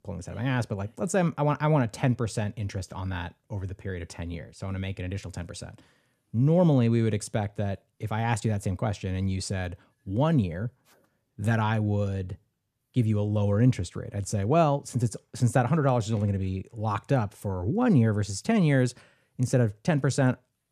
pulling this out of my ass, but like, let's say I'm, I, want, I want a 10% interest on that over the period of 10 years. So I wanna make an additional 10%. Normally, we would expect that if I asked you that same question and you said one year, that I would give you a lower interest rate. I'd say, well, since, it's, since that $100 is only gonna be locked up for one year versus 10 years, instead of